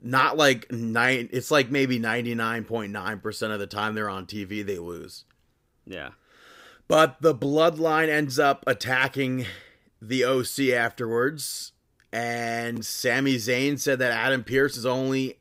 not like nine. It's like maybe ninety nine point nine percent of the time they're on TV they lose. Yeah, but the bloodline ends up attacking the OC afterwards, and Sami Zayn said that Adam Pierce is only